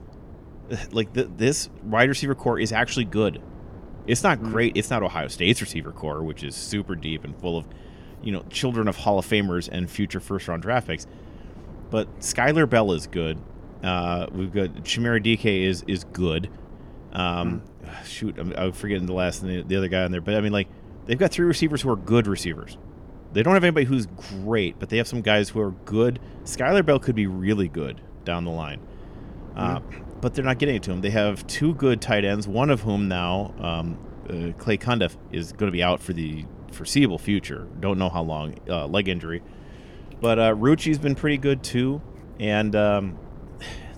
like the, this wide receiver core is actually good. It's not mm-hmm. great. It's not Ohio State's receiver core, which is super deep and full of you know children of Hall of Famers and future first round draft picks. But Skylar Bell is good. Uh We've got Chimera DK is is good. Um mm-hmm. Shoot, I'm, I'm forgetting the last and the, the other guy in there. But I mean, like they've got three receivers who are good receivers. They don't have anybody who's great, but they have some guys who are good. Skyler Bell could be really good down the line, mm-hmm. uh, but they're not getting it to him. They have two good tight ends, one of whom now um, uh, Clay Conde is going to be out for the foreseeable future. Don't know how long, uh, leg injury. But uh, Rucci's been pretty good too, and um,